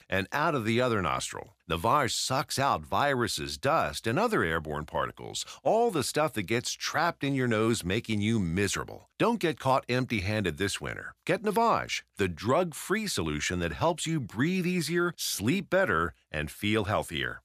and out of the other nostril. Navage sucks out viruses, dust, and other airborne particles. All the stuff that gets trapped in your nose making you miserable. Don't get caught empty handed this winter. Get Navage, the drug free solution that helps you breathe easier, sleep better, and feel healthier.